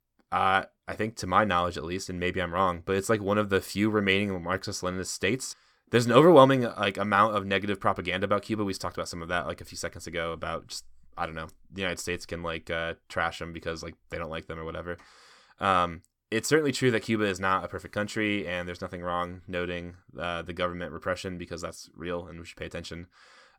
I think to my knowledge at least, and maybe I'm wrong, but it's like one of the few remaining Marxist-Leninist states. There's an overwhelming like amount of negative propaganda about Cuba. We talked about some of that like a few seconds ago about just I don't know the United States can like uh, trash them because like they don't like them or whatever. Um, it's certainly true that Cuba is not a perfect country, and there's nothing wrong noting uh, the government repression because that's real, and we should pay attention.